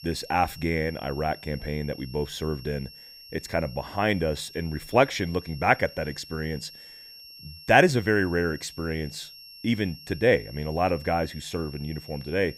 This Afghan Iraq campaign that we both served in, it's kind of behind us. In reflection, looking back at that experience, that is a very rare experience even today. I mean, a lot of guys who serve in uniform today